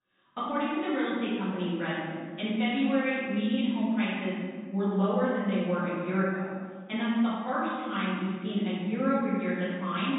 According to the real estate company Redfin, in February, median home prices were lower than they were a year ago. And that's the first time we've seen a year over year decline